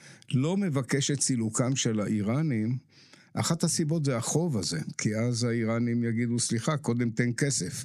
לא מבקש את צילוקם של האיראנים, אחת הסיבות זה החוב הזה, כי אז האיראנים יגידו, סליחה, קודם תן כסף.